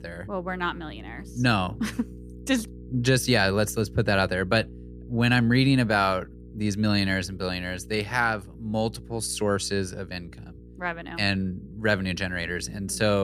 there well we're not millionaires no just just yeah let's let's put that out there but when i'm reading about these millionaires and billionaires, they have multiple sources of income, revenue, and revenue generators. And mm-hmm. so